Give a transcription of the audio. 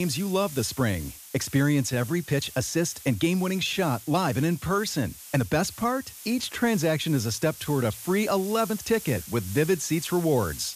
you love this spring. Experience every pitch, assist, and game winning shot live and in person. And the best part? Each transaction is a step toward a free 11th ticket with Vivid Seats rewards.